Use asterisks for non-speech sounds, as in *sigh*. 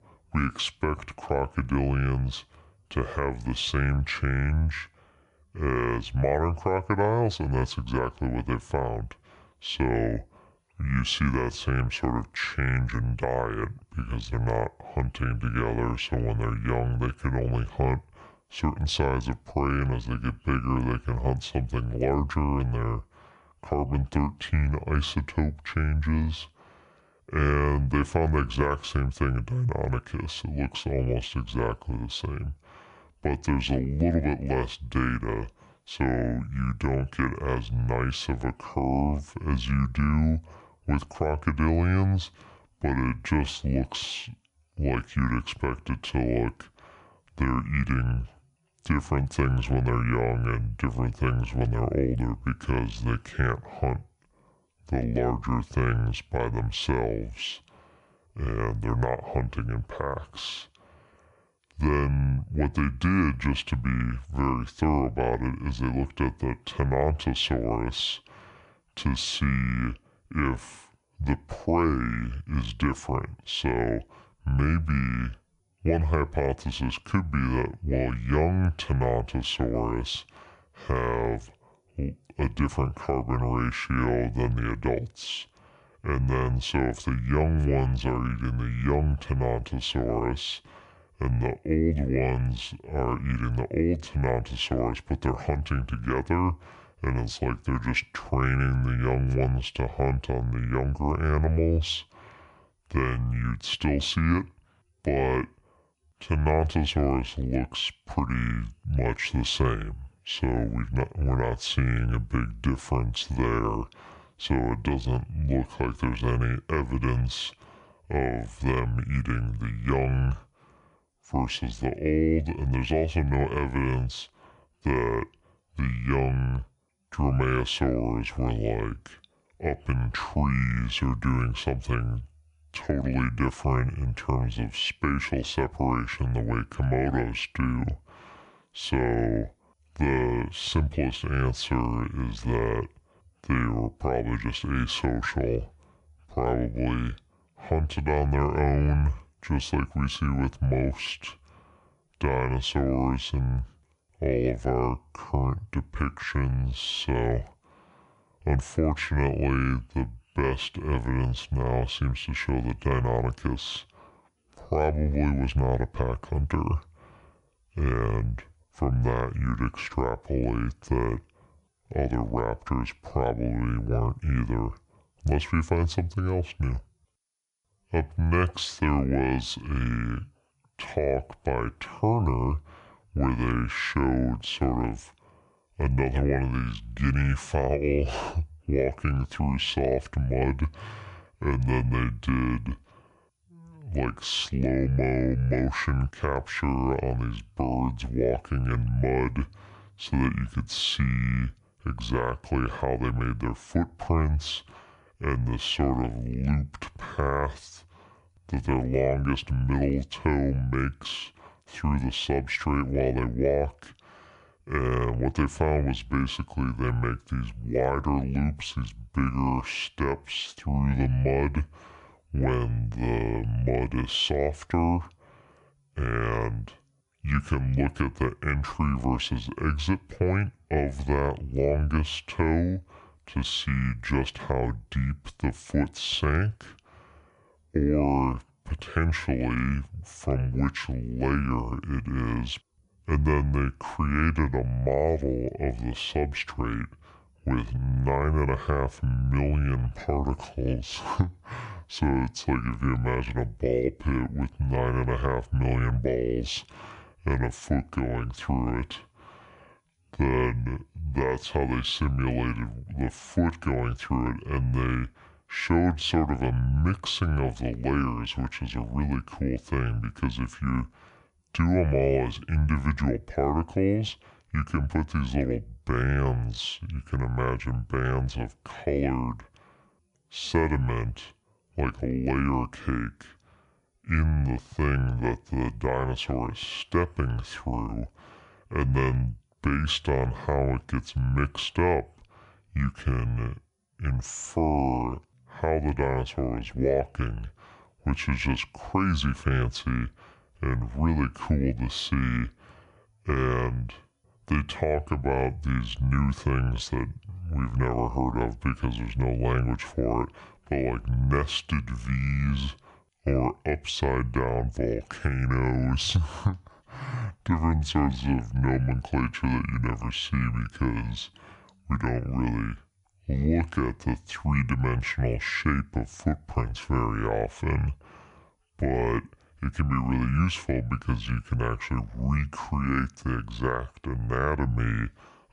we expect crocodilians to have the same change as modern crocodiles, and that's exactly what they found. So you see that same sort of change in diet because they're not hunting together. So, when they're young, they can only hunt certain size of prey. And as they get bigger, they can hunt something larger, and their carbon 13 isotope changes. And they found the exact same thing in Deinonychus. It looks almost exactly the same, but there's a little bit less data. So, you don't get as nice of a curve as you do with crocodilians, but it just looks like you'd expect it to look. They're eating different things when they're young and different things when they're older because they can't hunt the larger things by themselves and they're not hunting in packs then what they did just to be very thorough about it is they looked at the tenantosaurus to see if the prey is different so maybe one hypothesis could be that well young tenantosaurus have a different carbon ratio than the adults and then so if the young ones are eating the young tenantosaurus and the old ones are eating the old Tenontosaurus, but they're hunting together, and it's like they're just training the young ones to hunt on the younger animals. Then you'd still see it, but Tenontosaurus looks pretty much the same, so not, we're not seeing a big difference there. So it doesn't look like there's any evidence of them eating the young versus the old. And there's also no evidence that the young Dromaeosaurs were like up in trees or doing something. Totally different in terms of spatial separation, the way komodos do. So the simplest answer is that they were probably just asocial, probably hunted on their own, just like we see with most dinosaurs and all of our current depictions. So unfortunately, the best evidence now seems to show that Deinonychus probably was not a pack hunter, and from that you'd extrapolate that other raptors probably weren't either, unless we find something else new. Up next, there was a talk by Turner where they showed sort of another one of these guinea fowl walking through soft mud. And then they did like slow mo motion capture on these birds walking in mud so that you could see exactly how they made their footprints and the sort of looped path that their longest middle toe makes through the substrate while they walk. And what they found was basically they make these wider loops, these bigger steps through the mud. When the mud is softer, and you can look at the entry versus exit point of that longest toe to see just how deep the foot sank, or potentially from which layer it is. And then they created a model of the substrate with nine and a half million particles. *laughs* so it's like if you imagine a ball pit with nine and a half million balls and a foot going through it. Then that's how they simulated the foot going through it. And they showed sort of a mixing of the layers, which is a really cool thing because if you do them all as individual particles, you can put these little bands. You can imagine bands of colored sediment, like a layer cake, in the thing that the dinosaur is stepping through. And then based on how it gets mixed up, you can infer how the dinosaur was walking, which is just crazy fancy and really cool to see. And they talk about these new things that we've never heard of because there's no language for it, but like nested Vs or upside down volcanoes, *laughs* different sorts of nomenclature that you never see because we don't really look at the three dimensional shape of footprints very often. But it can be really useful because you can actually recreate the exact anatomy